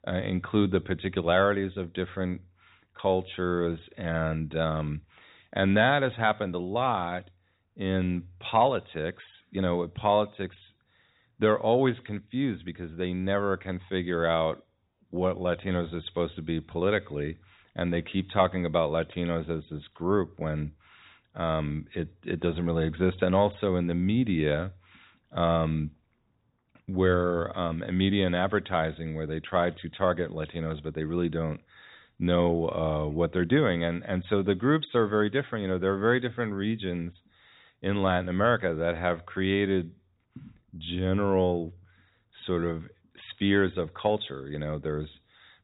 include the particularities of different cultures and um, and that has happened a lot in politics you know with politics they're always confused because they never can figure out what latinos are supposed to be politically and they keep talking about latinos as this group when um, it, it doesn't really exist and also in the media um, where um, in media and advertising where they try to target latinos but they really don't know uh, what they're doing and, and so the groups are very different you know there are very different regions in latin america that have created general sort of spheres of culture you know there's